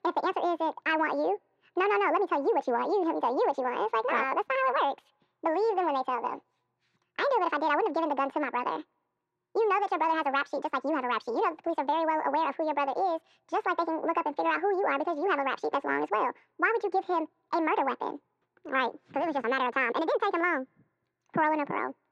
And if the answer isn't, "I want you," no, no, no. Let me tell you what you want. You let me tell you what you want. And it's like, no, wow. that's not how it works. Believe them when they tell them. I ain't do it, but if I did, I wouldn't have given the gun to my brother. You know that your brother has a rap sheet, just like you have a rap sheet. You know that the police are very well aware of who your brother is, just like they can look up and figure out who you are because you have a rap sheet that's long as well. Why would you give him a murder weapon? All right, because it was just a matter of time and it didn't take him long. Parole or no parole?